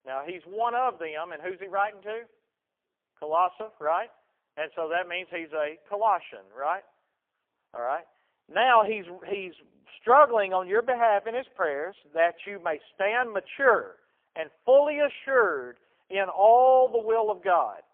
Now he's one of them, and who's he writing to? Colossae, right? And so that means he's a Colossian, right? All right. Now he's he's struggling on your behalf in his prayers that you may stand mature and fully assured in all the will of God.